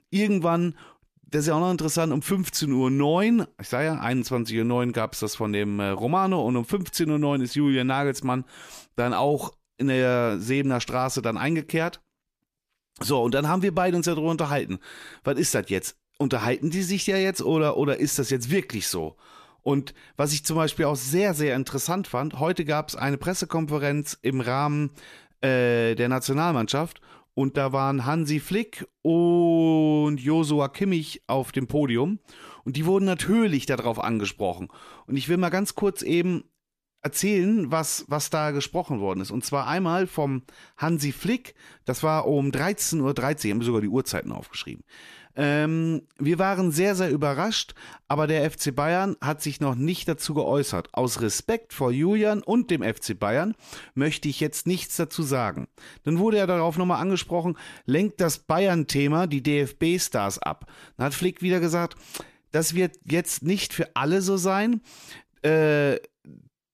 Irgendwann, das ist ja auch noch interessant, um 15.09 Uhr, ich sage ja, 21.09 Uhr gab es das von dem äh, Romano. Und um 15.09 Uhr ist Julian Nagelsmann dann auch in der Sebener Straße dann eingekehrt. So, und dann haben wir beide uns ja drüber unterhalten. Was ist das jetzt? Unterhalten die sich ja jetzt oder oder ist das jetzt wirklich so? Und was ich zum Beispiel auch sehr sehr interessant fand, heute gab es eine Pressekonferenz im Rahmen äh, der Nationalmannschaft und da waren Hansi Flick und Josua Kimmich auf dem Podium und die wurden natürlich darauf angesprochen. Und ich will mal ganz kurz eben erzählen, was was da gesprochen worden ist. Und zwar einmal vom Hansi Flick. Das war um 13:30 Uhr. Haben wir sogar die Uhrzeiten aufgeschrieben. Wir waren sehr, sehr überrascht, aber der FC Bayern hat sich noch nicht dazu geäußert. Aus Respekt vor Julian und dem FC Bayern möchte ich jetzt nichts dazu sagen. Dann wurde er darauf nochmal angesprochen, lenkt das Bayern-Thema die DFB-Stars ab. Dann hat Flick wieder gesagt, das wird jetzt nicht für alle so sein, äh,